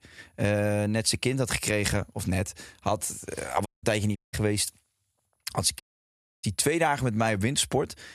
net zijn kind had gekregen, of net. Hij uh, was een tijdje niet weg geweest. Had zijn kind was hij twee dagen met mij windsport.